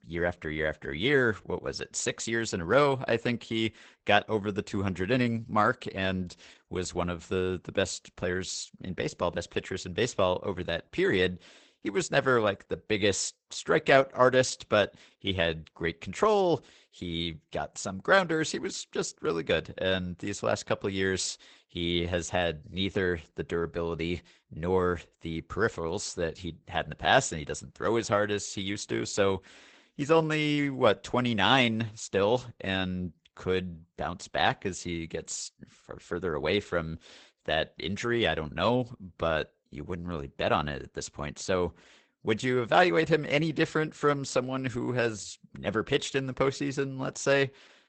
year after year after year. What was it? Six years in a row, I think he got over the 200 inning mark and was one of the, the best players in baseball, best pitchers in baseball over that period he was never like the biggest strikeout artist but he had great control he got some grounders he was just really good and these last couple of years he has had neither the durability nor the peripherals that he had in the past and he doesn't throw as hard as he used to so he's only what 29 still and could bounce back as he gets further away from that injury i don't know but you wouldn't really bet on it at this point, so would you evaluate him any different from someone who has never pitched in the postseason, let's say?